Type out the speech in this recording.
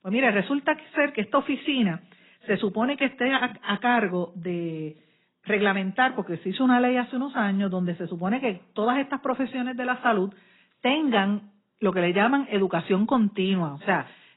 mire, resulta ser que esta oficina se supone que esté a cargo de reglamentar, porque se hizo una ley hace unos años donde se supone que todas estas profesiones de la salud tengan lo que le llaman educación continua, o sea,